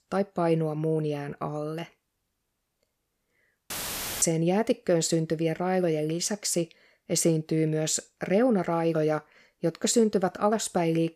tai painua muun jään alle. Varsinaiseen jäätikköön syntyvien railojen lisäksi esiintyy myös reunarailoja, jotka syntyvät alaspäin